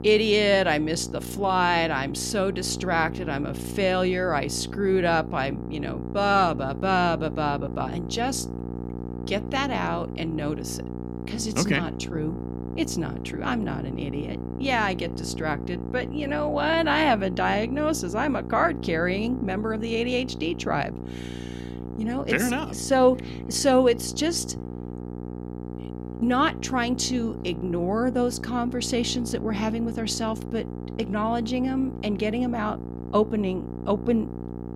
idiot. I missed the flight. I'm so distracted. I'm a failure. I screwed up. I'm, you know, blah, blah, blah, blah, blah, blah. And just get that out and notice it because it's okay. not true. It's not true. I'm not an idiot. Yeah, I get distracted. But you know what? I have a diagnosis. I'm a card carrying member of the ADHD tribe. You know, it's fair enough. So, so it's just not trying to ignore those conversations that we're having with ourselves but acknowledging them and getting them out opening open